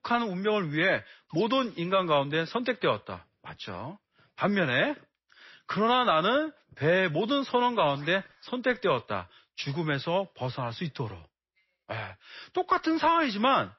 운명을 위해 모든 인간 가운데 선택되었다. 맞죠? 반면에 그러나 나는 배의 모든 선원 가운데 선택되었다. 죽음에서 벗어날 수 있도록. 예. 네. 똑같은 상황이지만.